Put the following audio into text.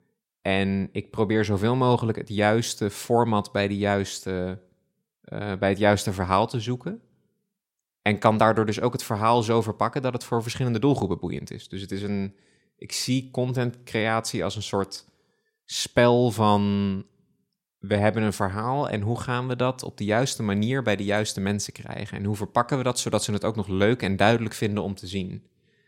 En ik probeer zoveel mogelijk het juiste format bij, de juiste, uh, bij het juiste verhaal te zoeken. En kan daardoor dus ook het verhaal zo verpakken dat het voor verschillende doelgroepen boeiend is. Dus het is een, ik zie content creatie als een soort spel van. We hebben een verhaal en hoe gaan we dat op de juiste manier bij de juiste mensen krijgen? En hoe verpakken we dat zodat ze het ook nog leuk en duidelijk vinden om te zien?